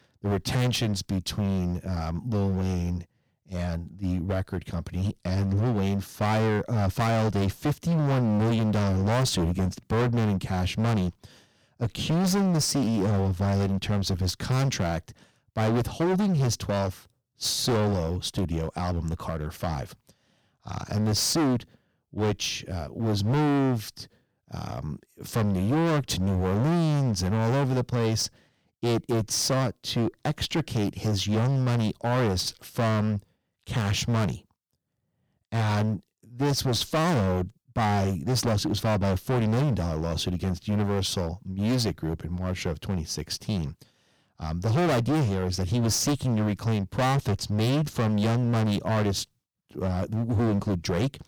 there were tensions between um, Lil Wayne and the record company. And Lil Wayne fire, uh, filed a $51 million lawsuit against Birdman and Cash Money, accusing the CEO of violating terms of his contract by withholding his 12th solo studio album, The Carter Five. Uh, and the suit, which uh, was moved. Um, from New York to New Orleans and all over the place, it it sought to extricate his Young Money artists from cash money, and this was followed by this lawsuit was followed by a forty million dollar lawsuit against Universal Music Group in March of twenty sixteen. Um, the whole idea here is that he was seeking to reclaim profits made from Young Money artists, uh, who include Drake,